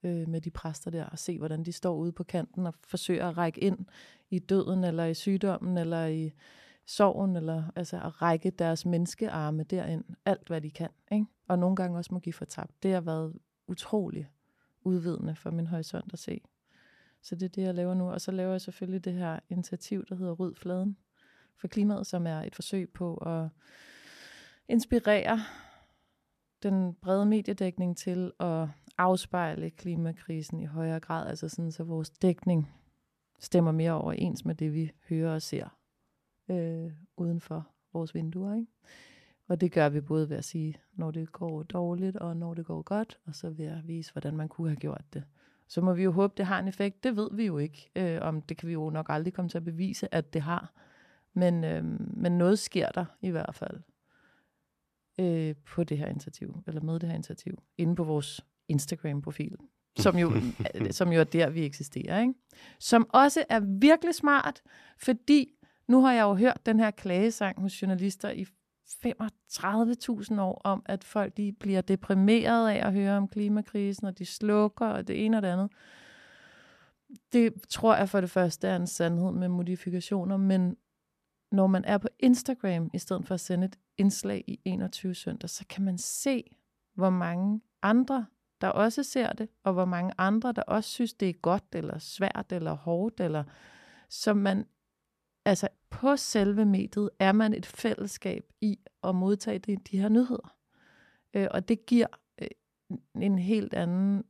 med de præster der og se, hvordan de står ude på kanten og forsøger at række ind i døden eller i sygdommen eller i sorgen, eller altså at række deres menneskearme derind. Alt, hvad de kan. Ikke? Og nogle gange også må give for tabt. Det har været utroligt udvidende for min horisont at se. Så det er det, jeg laver nu. Og så laver jeg selvfølgelig det her initiativ, der hedder Ryd Fladen for Klimaet, som er et forsøg på at inspirere den brede mediedækning til at afspejle klimakrisen i højere grad, altså sådan at så vores dækning stemmer mere overens med det, vi hører og ser øh, uden for vores vinduer. Ikke? Og det gør vi både ved at sige, når det går dårligt, og når det går godt, og så ved at vise, hvordan man kunne have gjort det. Så må vi jo håbe, det har en effekt. Det ved vi jo ikke. Øh, om det kan vi jo nok aldrig komme til at bevise, at det har. Men, øh, men noget sker der i hvert fald på det her initiativ, eller med det her initiativ, inde på vores Instagram-profil, som, jo, som jo er der, vi eksisterer. Ikke? Som også er virkelig smart, fordi nu har jeg jo hørt den her klagesang hos journalister i 35.000 år om, at folk de bliver deprimeret af at høre om klimakrisen, og de slukker, og det ene og det andet. Det tror jeg for det første er en sandhed med modifikationer, men, når man er på Instagram, i stedet for at sende et indslag i 21. søndag, så kan man se, hvor mange andre, der også ser det, og hvor mange andre, der også synes, det er godt, eller svært, eller hårdt. Eller... Så man, altså på selve mediet er man et fællesskab i at modtage de her nyheder. Og det giver en helt anden